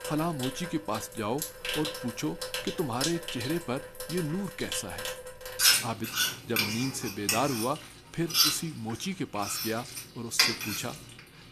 فلاں موچی کے پاس جاؤ اور پوچھو کہ تمہارے چہرے پر یہ نور کیسا ہے عابد جب نیند سے بیدار ہوا پھر اسی موچی کے پاس گیا اور اس سے پوچھا